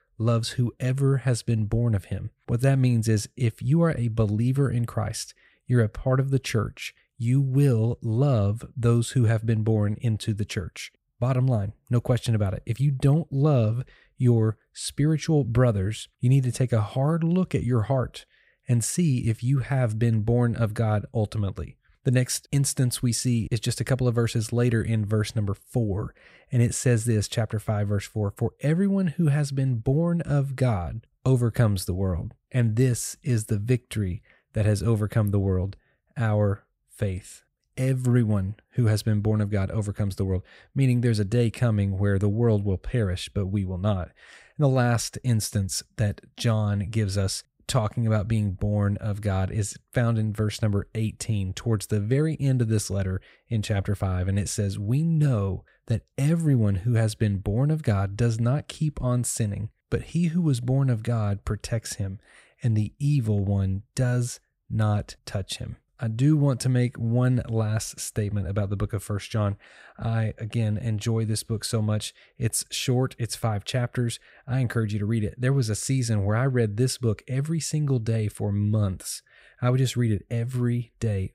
loves whoever has been born of him. What that means is if you are a believer in Christ, you're a part of the church, you will love those who have been born into the church. Bottom line, no question about it. If you don't love your spiritual brothers, you need to take a hard look at your heart and see if you have been born of God ultimately. The next instance we see is just a couple of verses later in verse number four. And it says this, chapter five, verse four For everyone who has been born of God overcomes the world. And this is the victory that has overcome the world our faith. Everyone who has been born of God overcomes the world, meaning there's a day coming where the world will perish, but we will not. And the last instance that John gives us talking about being born of God is found in verse number 18, towards the very end of this letter in chapter 5. And it says, We know that everyone who has been born of God does not keep on sinning, but he who was born of God protects him, and the evil one does not touch him i do want to make one last statement about the book of first john i again enjoy this book so much it's short it's five chapters i encourage you to read it there was a season where i read this book every single day for months i would just read it every day